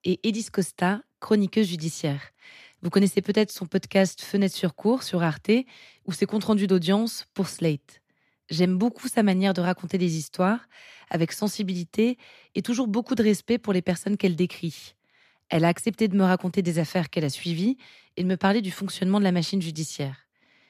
est Edith Costa, chroniqueuse judiciaire. Vous connaissez peut-être son podcast Fenêtre sur cours sur Arte ou ses comptes rendus d'audience pour Slate. J'aime beaucoup sa manière de raconter des histoires, avec sensibilité et toujours beaucoup de respect pour les personnes qu'elle décrit. Elle a accepté de me raconter des affaires qu'elle a suivies et de me parler du fonctionnement de la machine judiciaire.